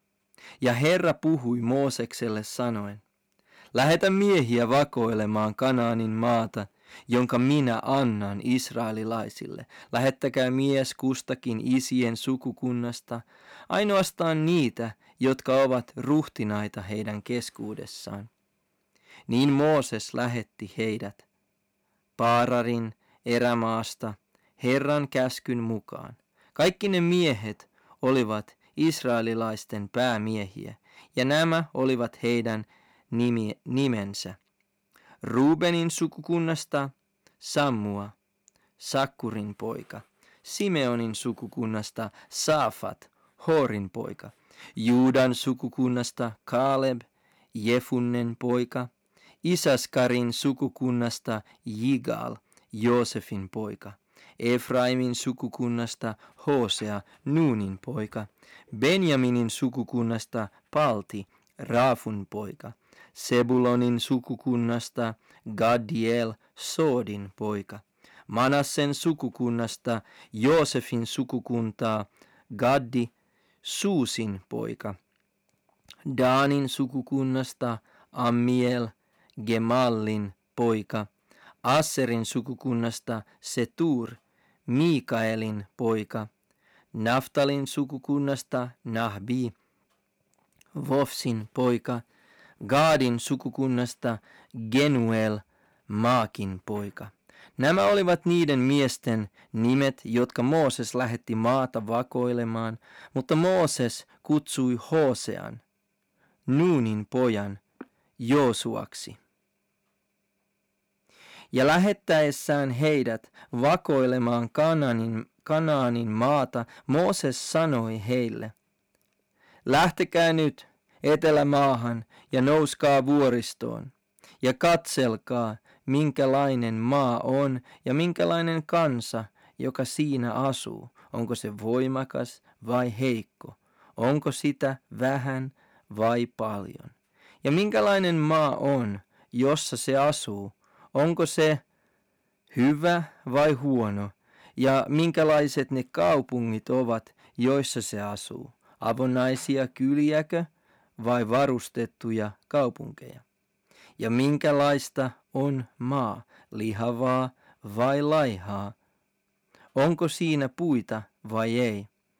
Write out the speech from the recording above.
Ja Herra puhui Moosekselle sanoen, lähetä miehiä vakoilemaan Kanaanin maata Jonka minä annan israelilaisille, lähettäkää mies kustakin isien sukukunnasta, ainoastaan niitä, jotka ovat ruhtinaita heidän keskuudessaan. Niin Mooses lähetti heidät paararin erämaasta Herran käskyn mukaan. Kaikki ne miehet olivat israelilaisten päämiehiä ja nämä olivat heidän nimensä. Rubenin sukukunnasta Samua, Sakkurin poika. Simeonin sukukunnasta Saafat, Hoorin poika. Juudan sukukunnasta Kaaleb, Jefunnen poika. Isaskarin sukukunnasta Jigal, Joosefin poika. Efraimin sukukunnasta Hosea, Nuunin poika. Benjaminin sukukunnasta Palti, Raafun poika. Sebulonin sukukunnasta Gadiel sodin poika. Manassen sukukunnasta Joosefin sukukuntaa Gaddi Suusin poika. Daanin sukukunnasta Amiel, Gemallin poika. Asserin sukukunnasta Setur Mikaelin poika. Naftalin sukukunnasta Nahbi Vofsin poika. Gaadin sukukunnasta Genuel, Maakin poika. Nämä olivat niiden miesten nimet, jotka Mooses lähetti maata vakoilemaan, mutta Mooses kutsui Hosean, Nuunin pojan, Joosuaksi. Ja lähettäessään heidät vakoilemaan Kanaanin, Kanaanin maata, Mooses sanoi heille, lähtekää nyt etelämaahan ja nouskaa vuoristoon. Ja katselkaa, minkälainen maa on ja minkälainen kansa, joka siinä asuu. Onko se voimakas vai heikko? Onko sitä vähän vai paljon? Ja minkälainen maa on, jossa se asuu? Onko se hyvä vai huono? Ja minkälaiset ne kaupungit ovat, joissa se asuu? Avonaisia kyliäkö vai varustettuja kaupunkeja? Ja minkälaista on maa, lihavaa vai laihaa? Onko siinä puita vai ei?